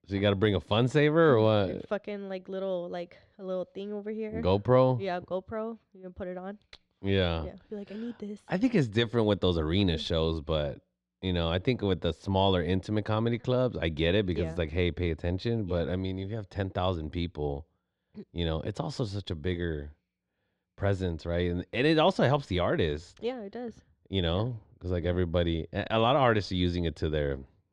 So you gotta bring a fun saver or what? Your fucking like little like a little thing over here. GoPro. Yeah, GoPro. You can put it on. Yeah. Yeah. Be like, I need this. I think it's different with those arena shows, but you know, I think with the smaller, intimate comedy clubs, I get it because yeah. it's like, hey, pay attention. But yeah. I mean, if you have ten thousand people, you know, it's also such a bigger presence, right? And, and it also helps the artist. Yeah, it does. You know, because like everybody, a lot of artists are using it to their.